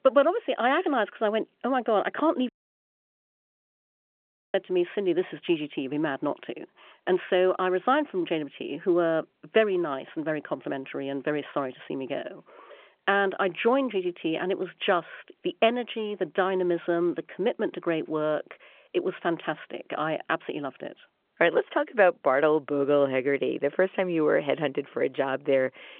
But, but obviously, I agonized because I went, Oh, my God, I can't leave said to me, Cindy, this is GGT, you'd be mad not to. And so I resigned from JWT, who were very nice and very complimentary and very sorry to see me go. And I joined GGT. And it was just the energy, the dynamism, the commitment to great work. It was fantastic. I absolutely loved it. All right, let's talk about Bartle Bogle Hegarty. The first time you were headhunted for a job there,